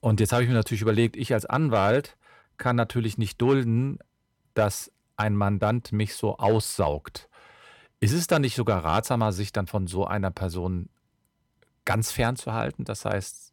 Und jetzt habe ich mir natürlich überlegt, ich als Anwalt kann natürlich nicht dulden, dass ein Mandant mich so aussaugt. Ist es dann nicht sogar ratsamer, sich dann von so einer Person ganz fernzuhalten? Das heißt...